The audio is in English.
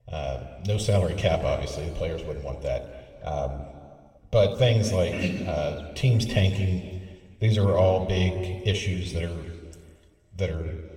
no salary cap, obviously. The players wouldn't want that. Um, but things like uh, teams tanking, these are all big issues that are that are